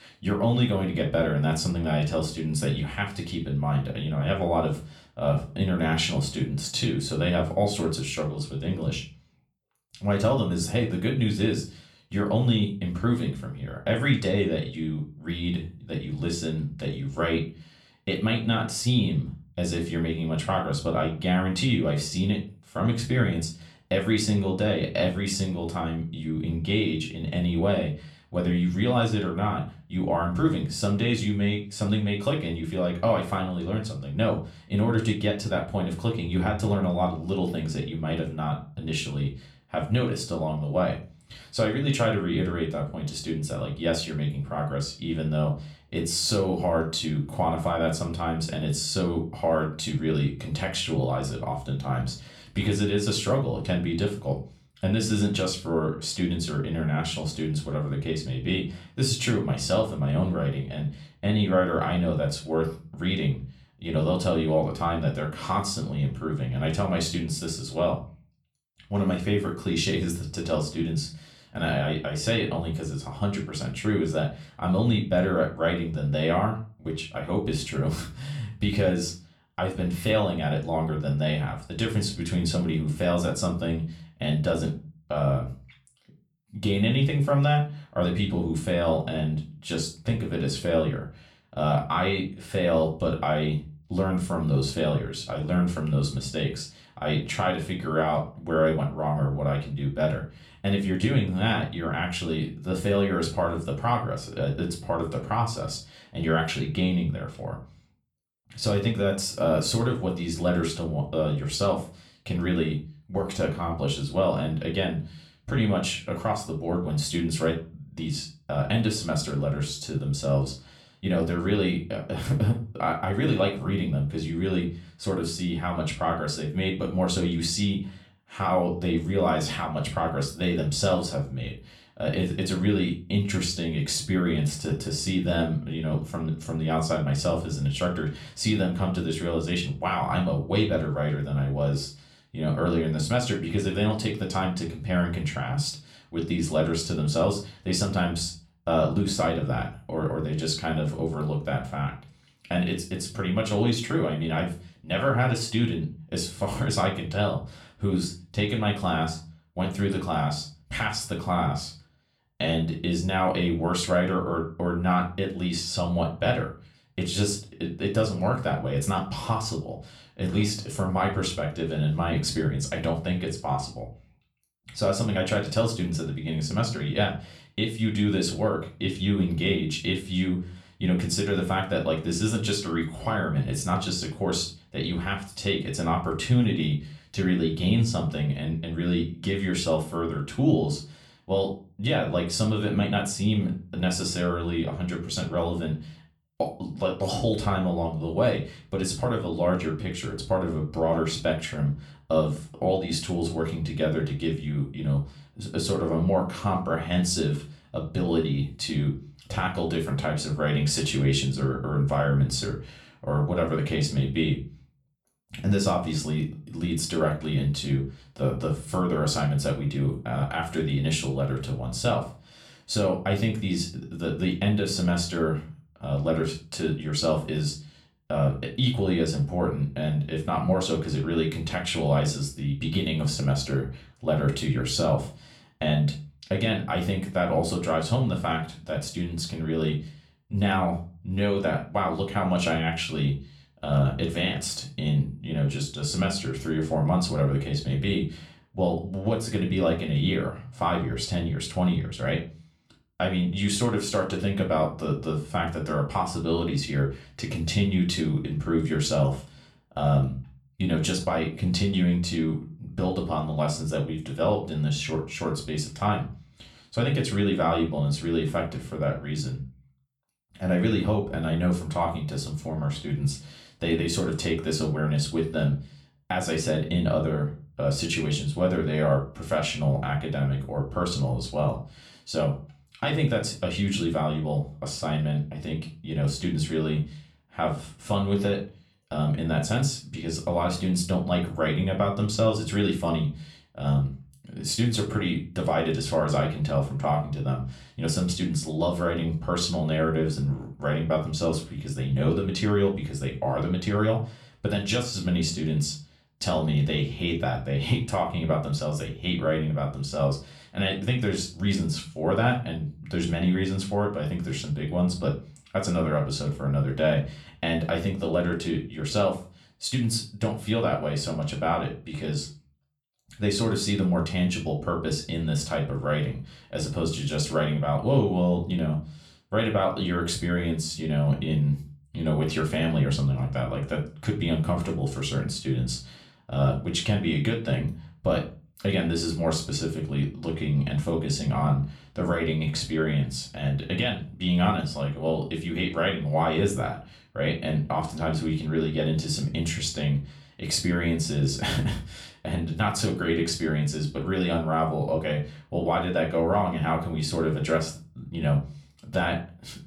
you're only going to get better. And that's something that I tell students that you have to keep in mind. You know, I have a lot of uh, international students too, so they have all sorts of struggles with English. What I tell them is, hey, the good news is, you're only improving from here. Every day that you read, that you listen, that you write, it might not seem as if you're making much progress but i guarantee you i've seen it from experience every single day every single time you engage in any way whether you realize it or not you are improving some days you may something may click and you feel like oh i finally learned something no in order to get to that point of clicking you had to learn a lot of little things that you might have not initially have noticed along the way so, I really try to reiterate that point to students that, like, yes, you're making progress, even though it's so hard to quantify that sometimes. And it's so hard to really contextualize it oftentimes because it is a struggle. It can be difficult. And this isn't just for students or international students, whatever the case may be. This is true of myself and my own writing. And any writer I know that's worth reading, you know, they'll tell you all the time that they're constantly improving. And I tell my students this as well. One of my favorite cliches to tell students, and I, I say it only because it's 100% true, is that I'm only better at writing than they are, which I hope is true, because I've been failing at it longer than they have. The difference between somebody who fails at something and doesn't uh, gain anything from that are the people who fail and just think of it as failure. Uh, I fail, but I. Learn from those failures. I learn from those mistakes. I try to figure out where I went wrong or what I can do better. And if you're doing that, you're actually, the failure is part of the progress. It's part of the process, and you're actually gaining, therefore. So I think that's uh, sort of what these letters to uh, yourself can really work to accomplish as well. And again, pretty much across the board, when students write these uh, end of semester letters to themselves, you know, they're really. Uh, I really like reading them because you really sort of see how much progress they've made, but more so, you see how they realize how much progress they themselves have made. Uh, it, it's a really interesting experience to to see them. You know, from from the outside, myself as an instructor, see them come to this realization. Wow, I'm a way better writer than I was, you know, earlier in the semester. Because if they don't take the time to compare and contrast with these letters to themselves, they sometimes. Uh, lose sight of that or, or they just kind of overlook that fact. And it's it's pretty much always true. I mean, I've never had a student as far as I can tell, who's taken my class, went through the class, passed the class, and is now a worse writer or or not at least somewhat better. It's just it, it doesn't work that way. It's not possible. At least from my perspective and in my experience, I don't think it's possible so that's something i tried to tell students at the beginning of semester yeah if you do this work if you engage if you you know consider the fact that like this isn't just a requirement it's not just a course that you have to take it's an opportunity to really gain something and and really give yourself further tools well yeah like some of it might not seem necessarily 100% relevant like the whole time along the way, but it's part of a larger picture. It's part of a broader spectrum of all these tools working together to give you, you know, a sort of a more comprehensive ability to tackle different types of writing situations or, or environments or or whatever the case may be. And this obviously leads directly into the, the further assignments that we do uh, after the initial letter to oneself. So I think these, the, the end of semester. Uh, Letter to yourself is uh, equally as important, and if not more so, because it really contextualizes the beginning of semester letter to yourself. And again, I think that also drives home the fact that students can really now know that, wow, look how much I actually uh, advanced in you know just a semester, three or four months, whatever the case may be. Well, what's it going to be like in a year, five years, ten years, twenty years, right? I mean, you sort of start to think about the the fact that there are possibilities here to continue to improve yourself. Um, you know, just by continuing to build upon the lessons that we've developed in this short short space of time. So I think it's really valuable and it's really effective for that reason. And I really hope, and I know from talking to some former students, they they sort of take this awareness with them, as I said, in other uh, situations, whether they are professional, academic, or personal as well. So. I think that's a hugely valuable assignment. I think, you know, students really have fun with it um, in that sense because a lot of students don't like writing about themselves. It's really funny. Um, students are pretty divided, as far as I can tell from talking to them. You know, some students love writing personal narratives and writing about themselves because they know the material, because they are the material. But then, just as many students, tell me they hate that they hate talking about themselves they hate writing about themselves and i think there's reasons for that and there's many reasons for it but i think there's some big ones but that's another episode for another day and i think the letter to yourself students don't feel that way so much about it because they sort of see the more tangible purpose in this type of writing as opposed to just writing about whoa well you know write about your experience you know in you know with your family or something like that like that could be uncomfortable for certain students uh, which can be a good thing. But again, this is more specifically looking and focusing on the writing experience. And again, being honest, like, well, if you hate writing, why is that? Right. And oftentimes we can really get into some interesting experiences and not so great experiences, but really unravel, okay, well, why did that go wrong? And how can we sort of address, you know, that